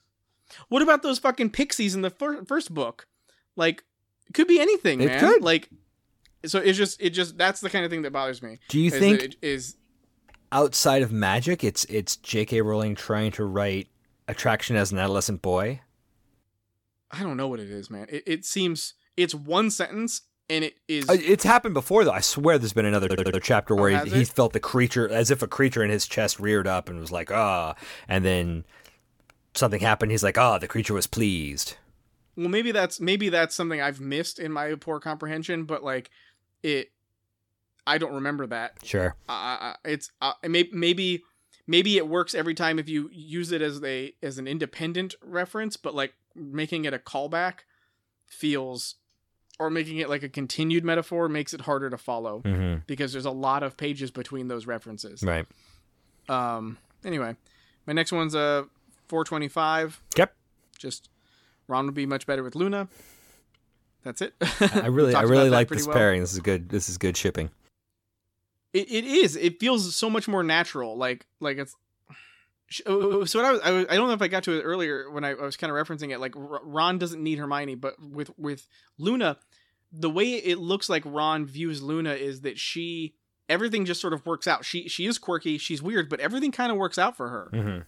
what about those fucking pixies in the fir- first book like it could be anything it man. Could. like so it's just it just that's the kind of thing that bothers me do you is think it is outside of magic it's it's JK Rowling trying to write attraction as an adolescent boy I don't know what it is man it, it seems it's one sentence and it is—it's happened before, though. I swear, there's been another chapter where he, he felt the creature, as if a creature in his chest reared up and was like, "Ah!" Oh. And then something happened. He's like, "Ah!" Oh, the creature was pleased. Well, maybe that's maybe that's something I've missed in my poor comprehension. But like, it—I don't remember that. Sure. Uh, it's uh, maybe maybe it works every time if you use it as a as an independent reference. But like making it a callback feels or making it like a continued metaphor makes it harder to follow mm-hmm. because there's a lot of pages between those references right um, anyway my next one's a 425 yep just ron would be much better with luna that's it i really I really like this well. pairing this is good this is good shipping it, it is it feels so much more natural like like it's so what I, was, I, was, I don't know if i got to it earlier when i, I was kind of referencing it like ron doesn't need hermione but with with luna the way it looks like ron views luna is that she everything just sort of works out she she is quirky she's weird but everything kind of works out for her